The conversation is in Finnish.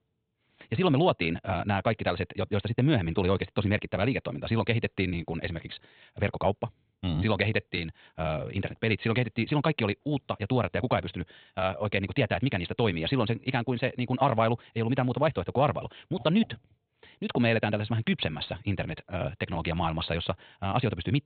Ja silloin me luotiin äh, nämä kaikki tällaiset, jo- joista sitten myöhemmin tuli oikeasti tosi merkittävää liiketoimintaa. Silloin kehitettiin niin kuin esimerkiksi verkkokauppa. Mm-hmm. Silloin kehitettiin äh, internetpelit. Silloin kehitettiin, silloin kaikki oli uutta ja tuoretta ja kukaan ei pystynyt äh, oikein niin kuin tietää, että mikä niistä toimii. Ja silloin se, ikään kuin se niin kuin arvailu ei ollut mitään muuta vaihtoehtoa kuin arvailu. Mutta nyt – nyt kun me eletään tällaisessa vähän kypsemmässä internet maailmassa, jossa asioita pystyy